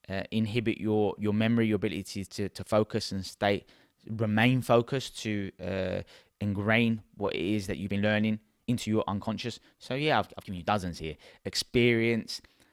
uh, inhibit your your memory, your ability to, to focus and stay remain focused to uh, ingrain what it is that you've been learning into your unconscious. So yeah, I've, I've given you dozens here. Experience.